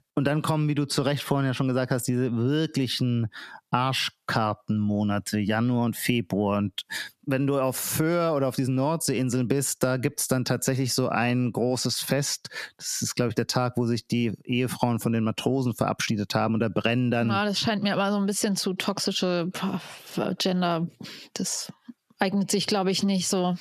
Und dann kommen, wie du zu Recht vorhin ja schon gesagt hast, diese wirklichen Arschkartenmonate, Januar und Februar und wenn du auf Föhr oder auf diesen Nordseeinseln bist, da gibt es dann tatsächlich so ein großes Fest. Das ist, glaube ich, der Tag, wo sich die Ehefrauen von den Matrosen verabschiedet haben und da brennen dann... Ja, das scheint mir aber so ein bisschen zu toxische boah, Gender. Das eignet sich, glaube ich, nicht so.